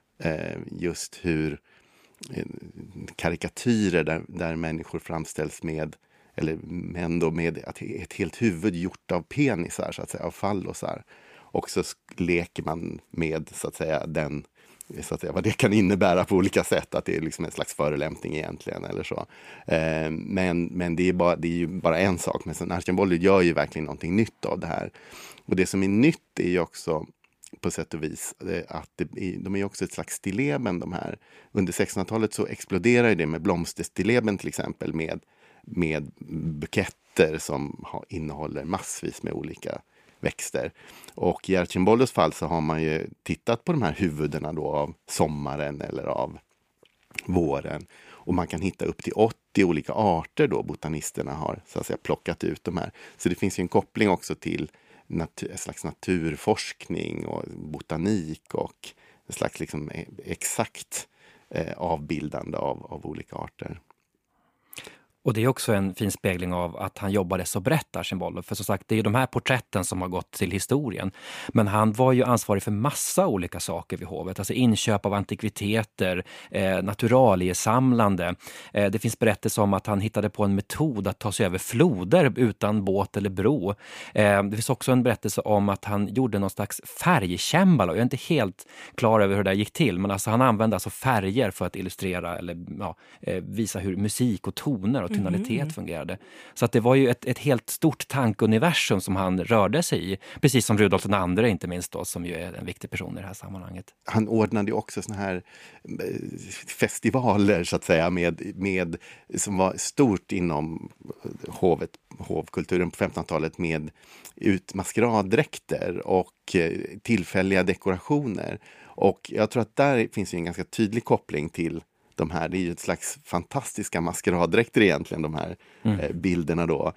just hur eh, karikatyrer där, där människor framställs med eller, men då med ett helt huvud gjort av penisar, så att säga, av fallosar. Och, och så leker man med, så att, säga, den, så att säga, vad det kan innebära på olika sätt. Att det är liksom en slags förelämpning egentligen. Eller så. Eh, men men det, är bara, det är ju bara en sak. Men Erskine Woller gör ju verkligen någonting nytt av det här. Och det som är nytt är ju också på sätt och vis att är, de är ju också ett slags stileben de här. Under 1600-talet så exploderar ju det med blomsterstilleben till exempel. Med med buketter som innehåller massvis med olika växter. Och I Ercinboldos fall så har man ju tittat på de här huvudena då av sommaren eller av våren. Och Man kan hitta upp till 80 olika arter, då botanisterna har så att säga, plockat ut de här. Så det finns ju en koppling också till nat- en slags naturforskning och botanik och en slags liksom exakt avbildande av, av olika arter. Och det är också en fin spegling av att han jobbade så brett där, sin För som sagt, det är ju de här porträtten som har gått till historien. Men han var ju ansvarig för massa olika saker vid hovet, alltså inköp av antikviteter, naturaliesamlande. Det finns berättelser om att han hittade på en metod att ta sig över floder utan båt eller bro. Det finns också en berättelse om att han gjorde någon slags färgkembalo. Jag är inte helt klar över hur det här gick till, men alltså, han använde alltså färger för att illustrera eller ja, visa hur musik och toner och Mm-hmm. fungerade. Så att det var ju ett, ett helt stort tankuniversum som han rörde sig i. Precis som Rudolf II inte minst, då, som ju är en viktig person i det här sammanhanget. Han ordnade ju också såna här festivaler, så att säga, med, med som var stort inom hovet, hovkulturen på 1500-talet med utmaskerad och tillfälliga dekorationer. Och jag tror att där finns ju en ganska tydlig koppling till de här, det är ju ett slags fantastiska maskeraddräkter egentligen, de här mm. eh, bilderna. Då.